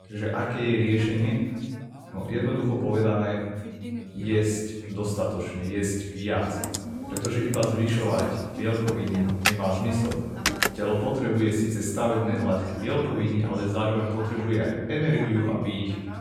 Takže aké je riešenie? No, jednoducho povedané, jesť dostatočne, jesť viac. Pretože iba zvyšovať bielkoviny nemá zmysel. Telo potrebuje síce stavebné látky bielkoviny, ale zároveň potrebuje aj energiu, aby ich